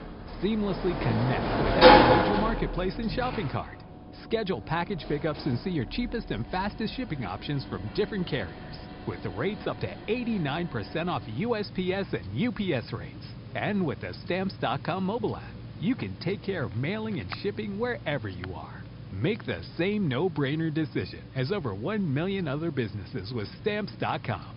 seamlessly connect with every major marketplace and shopping cart. Schedule package pickups and see your cheapest and fastest shipping options from different carriers with rates up to 89% off USPS and UPS rates. And with the stamps.com mobile app, you can take care of mailing and shipping wherever you are. Make the same no-brainer decision as over 1 million other businesses with stamps.com.